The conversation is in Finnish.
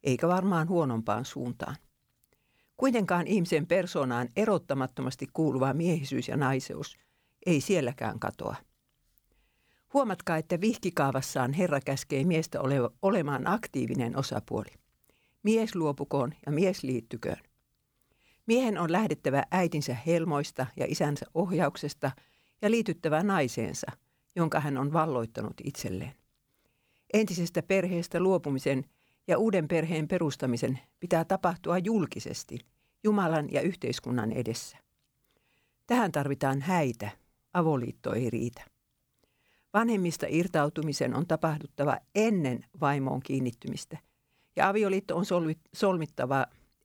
eikä varmaan huonompaan suuntaan. Kuitenkaan ihmisen persoonaan erottamattomasti kuuluva miehisyys ja naiseus ei sielläkään katoa. Huomatkaa, että vihkikaavassaan Herra käskee miestä oleva, olemaan aktiivinen osapuoli. Mies luopukoon ja mies liittyköön. Miehen on lähdettävä äitinsä helmoista ja isänsä ohjauksesta ja liityttävä naiseensa, jonka hän on valloittanut itselleen. Entisestä perheestä luopumisen ja uuden perheen perustamisen pitää tapahtua julkisesti Jumalan ja yhteiskunnan edessä. Tähän tarvitaan häitä. Avoliitto ei riitä. Vanhemmista irtautumisen on tapahduttava ennen vaimoon kiinnittymistä ja avioliitto on solmittava